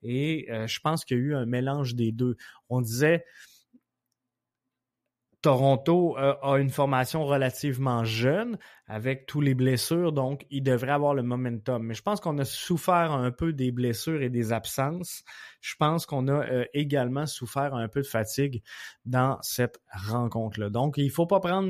Et euh, je pense qu'il y a eu un mélange des deux. On disait. Toronto euh, a une formation relativement jeune avec tous les blessures, donc il devrait avoir le momentum. Mais je pense qu'on a souffert un peu des blessures et des absences. Je pense qu'on a euh, également souffert un peu de fatigue dans cette rencontre-là. Donc, il ne faut pas